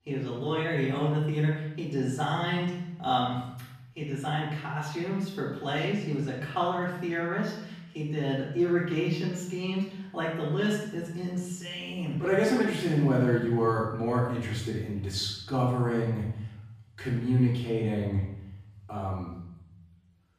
He was a lawyer. He owned a theater. He designed. Um, he designed costumes for plays. He was a color theorist. He did irrigation schemes. Like the list is insane. But I guess I'm interested in whether you are more interested in discovering, communicating, um,